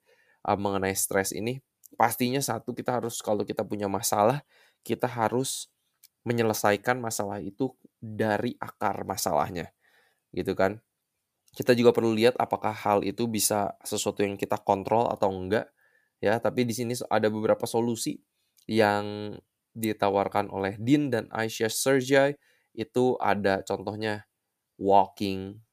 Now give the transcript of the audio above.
mengenai stres ini? Pastinya satu kita harus kalau kita punya masalah kita harus menyelesaikan masalah itu dari akar masalahnya gitu kan Kita juga perlu lihat apakah hal itu bisa sesuatu yang kita kontrol atau enggak ya Tapi di sini ada beberapa solusi yang ditawarkan oleh din dan aisyah serjai itu ada contohnya walking